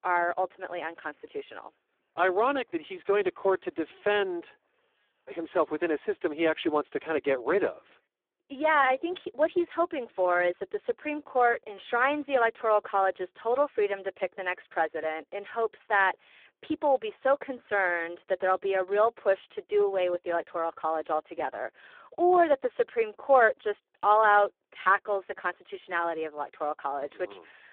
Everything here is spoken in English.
are ultimately unconstitutional. Ironic that he's going to court to defend himself within a system he actually wants to kind of get rid of yeah i think he, what he's hoping for is that the supreme court enshrines the electoral college's total freedom to pick the next president in hopes that people will be so concerned that there'll be a real push to do away with the electoral college altogether or that the supreme court just all out tackles the constitutionality of electoral college which